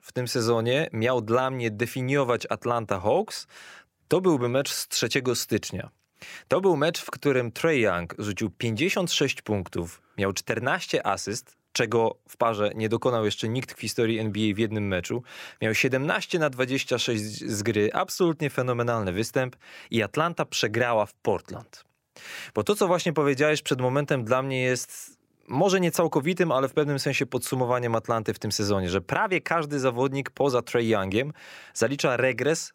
w tym sezonie miał dla mnie definiować Atlanta Hawks, to byłby mecz z 3 stycznia. To był mecz, w którym Trey Young rzucił 56 punktów, miał 14 asyst, czego w parze nie dokonał jeszcze nikt w historii NBA w jednym meczu. Miał 17 na 26 z gry. Absolutnie fenomenalny występ, i Atlanta przegrała w Portland. Bo to, co właśnie powiedziałeś przed momentem, dla mnie jest. Może nie całkowitym, ale w pewnym sensie podsumowaniem Atlanty w tym sezonie, że prawie każdy zawodnik poza Trey Youngiem zalicza regres